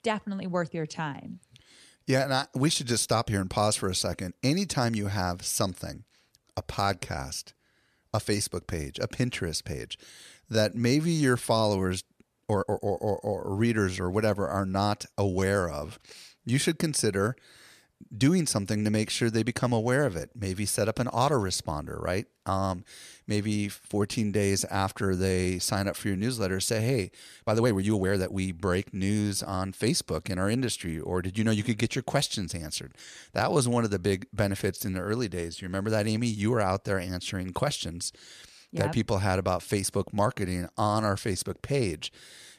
definitely worth your time. Yeah, and I, we should just stop here and pause for a second. Anytime you have something, a podcast, a Facebook page, a Pinterest page, that maybe your followers or or, or, or, or readers or whatever are not aware of, you should consider. Doing something to make sure they become aware of it. Maybe set up an autoresponder, right? Um, maybe 14 days after they sign up for your newsletter, say, hey, by the way, were you aware that we break news on Facebook in our industry? Or did you know you could get your questions answered? That was one of the big benefits in the early days. You remember that, Amy? You were out there answering questions yep. that people had about Facebook marketing on our Facebook page.